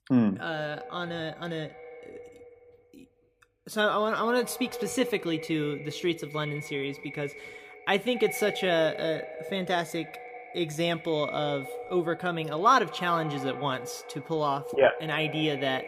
uh, on a, on a, so I want I want to speak specifically to the Streets of London series because I think it's such a, a fantastic example of overcoming a lot of challenges at once to pull off yeah. an idea that